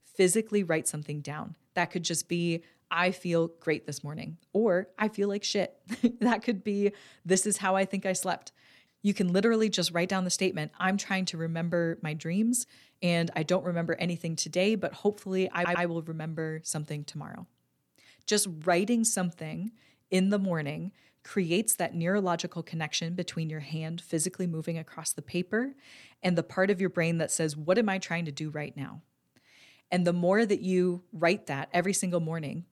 Physically write something down. That could just be, I feel great this morning, or I feel like shit. that could be, this is how I think I slept. You can literally just write down the statement, I'm trying to remember my dreams and I don't remember anything today, but hopefully I will remember something tomorrow. Just writing something in the morning creates that neurological connection between your hand physically moving across the paper and the part of your brain that says, What am I trying to do right now? And the more that you write that every single morning,